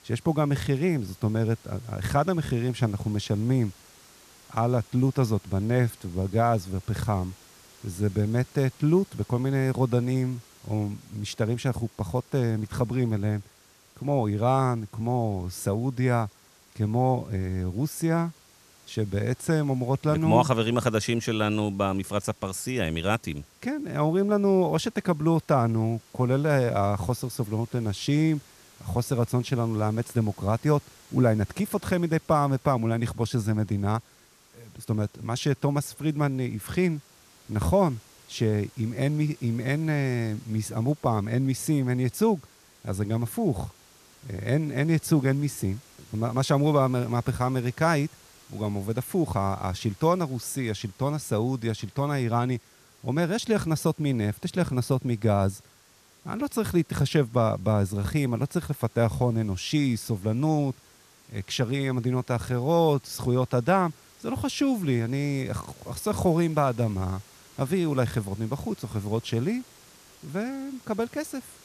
שיש פה גם מחירים, זאת אומרת, אחד המחירים שאנחנו משלמים על התלות הזאת בנפט ובגז ובפחם, זה באמת תלות בכל מיני רודנים או משטרים שאנחנו פחות מתחברים אליהם, כמו איראן, כמו סעודיה, כמו אה, רוסיה, שבעצם אומרות לנו... וכמו החברים החדשים שלנו במפרץ הפרסי, האמירתים. כן, אומרים לנו, או שתקבלו אותנו, כולל החוסר סובלנות לנשים, החוסר רצון שלנו לאמץ דמוקרטיות, אולי נתקיף אתכם מדי פעם בפעם, אולי נכבוש איזו מדינה. זאת אומרת, מה שתומאס פרידמן הבחין, נכון שאם אין, אמרו אה, פעם, אין מיסים, אין ייצוג, אז זה גם הפוך. אין, אין ייצוג, אין מיסים. מה שאמרו במהפכה האמריקאית, הוא גם עובד הפוך. השלטון הרוסי, השלטון הסעודי, השלטון האיראני, אומר, יש לי הכנסות מנפט, יש לי הכנסות מגז, אני לא צריך להתחשב באזרחים, אני לא צריך לפתח הון אנושי, סובלנות, קשרים עם מדינות האחרות, זכויות אדם. זה לא חשוב לי, אני אחסוך חורים באדמה. אביא אולי חברות מבחוץ או חברות שלי ומקבל כסף.